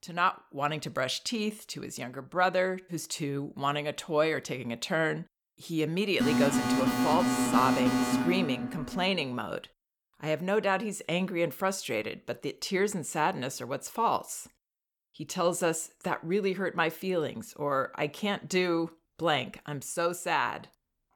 to not wanting to brush teeth, to his younger brother, who's too wanting a toy or taking a turn. He immediately goes into a false sobbing, screaming, complaining mode. I have no doubt he's angry and frustrated, but the tears and sadness are what's false. He tells us, that really hurt my feelings, or I can't do blank, I'm so sad.